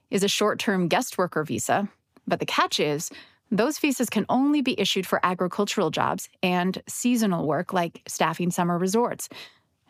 is a short-term guest worker visa but the catch is those visas can only be issued for agricultural jobs and seasonal work like staffing summer resorts.